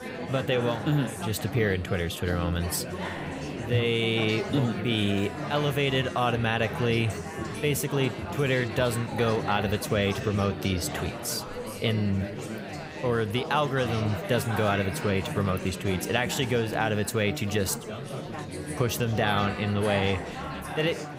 but they won't mm-hmm. just appear in twitter's twitter moments they mm-hmm. won't be elevated automatically basically twitter doesn't go out of its way to promote these tweets in or the algorithm doesn't go out of its way to promote these tweets it actually goes out of its way to just push them down in the way that it